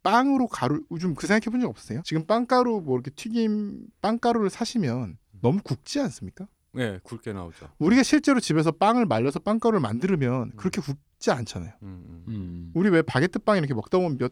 가루 요즘 그 생각해 본적 없으세요 지금 빵가루 뭐 이렇게 튀김 빵가루를 사시면 너무 굵지 않습니까? 네 굵게 나오죠 우리가 실제로 집에서 빵을 말려서 빵가루를 만들면 음. 그렇게 굵지 않잖아요 음, 음, 음, 음. 우리 왜 바게트빵 이렇게 먹다 보면